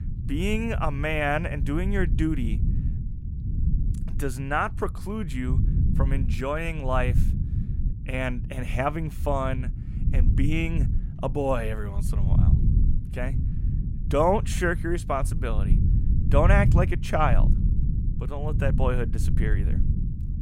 Being a man and doing your duty does not preclude you from enjoying life and and having fun and being a boy every once in a while. Okay? Don't shirk your responsibility. Don't act like a child. But don't let that boyhood disappear either.